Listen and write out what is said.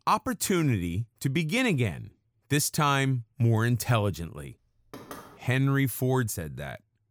opportunity to begin again, this time more intelligently. Henry Ford said that.